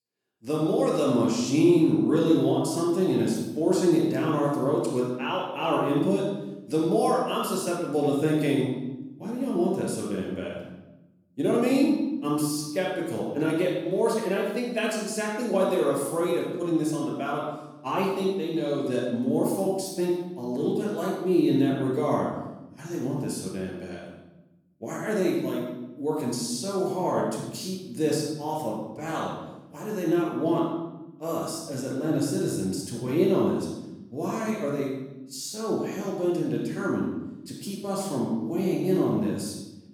The more the machine really wants something and is forcing it down our throats without our input, the more I'm susceptible to thinking, why do you all want that so damn bad? You know what I mean? I'm skeptical and I get more and I think that's exactly why they're afraid of putting this on the ballot. I think they know that more folks think a little bit like me in that regard. Why do they want this so damn bad? Why are they like working so hard to keep this off a of ballot? Why do they not want us as Atlanta citizens to weigh in on this? Why are they so hell bent and determined to keep us from weighing in on this?